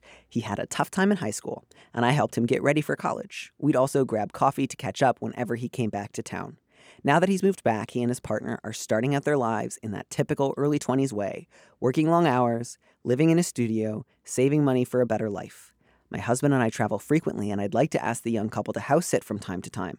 He had a tough time in high school, and I helped him get ready for college. We'd also grab coffee to catch up whenever he came back to town. Now that he's moved back, he and his partner are starting out their lives in that typical early 20s way working long hours, living in a studio, saving money for a better life. My husband and I travel frequently, and I'd like to ask the young couple to house sit from time to